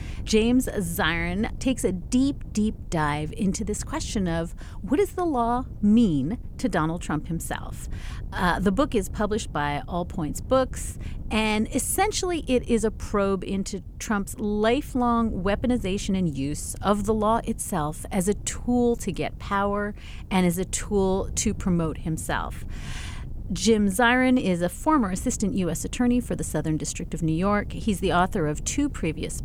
James Zirin takes a deep, deep dive into this question of what does the law mean? To Donald Trump himself. Uh, the book is published by All Points Books, and essentially it is a probe into Trump's lifelong weaponization and use of the law itself as a tool to get power and as a tool to promote himself. Jim Zirin is a former assistant U.S. attorney for the Southern District of New York. He's the author of two previous